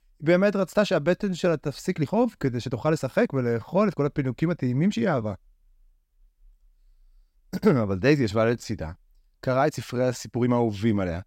היא באמת רצתה שהבטן שלה תפסיק לכאוב כדי שתוכל לשחק ולאכול את כל הפינוקים הטעימים שהיא אהבה. אבל דייזי ישבה לצידה, קראה את ספרי הסיפורים האהובים עליה,